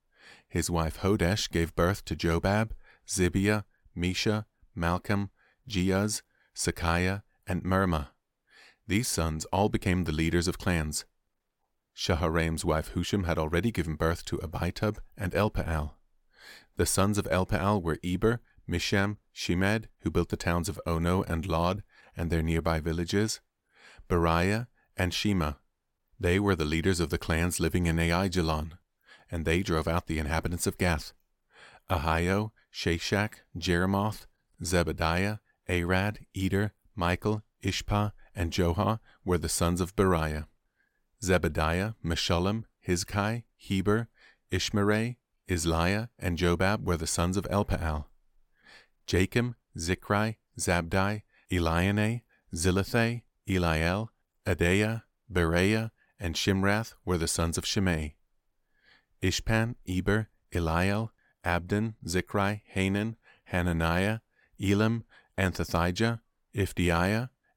His wife Hodesh gave birth to Jobab, Zibiah, Mesha, Malcolm, Jeaz, Sicaiah, and Mermah. These sons all became the leaders of clans. Shaharaim's wife Hushim had already given birth to Abitub and Elpaal. The sons of Elpaal were Eber. Mishem, Shemed, who built the towns of Ono and Lod, and their nearby villages. Beriah and Shema. They were the leaders of the clans living in Aijalon, and they drove out the inhabitants of Gath. Ahio, Sheshach, Jeremoth, Zebediah, Arad, Eder, Michael, Ishpa, and Johah were the sons of Beriah. Zebediah, Meshullam, Hizkai, Heber, Ishmerei, Islaya, and Jobab were the sons of Elpaal. Jacob, Zikri, Zabdi, Eliane, Zilithae, Eliel, Adaiah, Bereiah, and Shimrath were the sons of Shimei. Ishpan, Eber, Eliel, Abdon, Zikri, Hanan, Hananiah, Elam, Anthathijah, ifdiaya